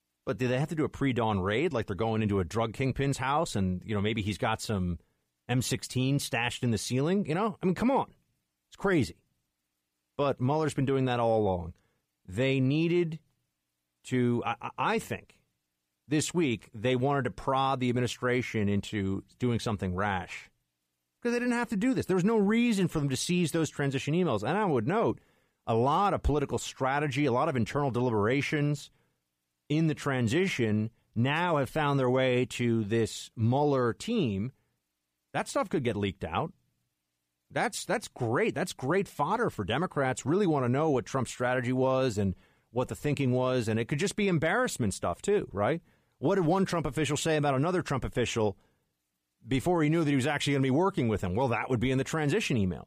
But do they have to do a pre-dawn raid like they're going into a drug kingpin's house and you know maybe he's got some M sixteen stashed in the ceiling? You know? I mean come on. It's crazy. But Mueller's been doing that all along. They needed to I, I think this week they wanted to prod the administration into doing something rash. Because they didn't have to do this. There was no reason for them to seize those transition emails. And I would note, a lot of political strategy, a lot of internal deliberations in the transition now have found their way to this Mueller team. That stuff could get leaked out. That's that's great. That's great fodder for Democrats really want to know what Trump's strategy was and what the thinking was, and it could just be embarrassment stuff too, right? What did one Trump official say about another Trump official? Before he knew that he was actually going to be working with him. Well, that would be in the transition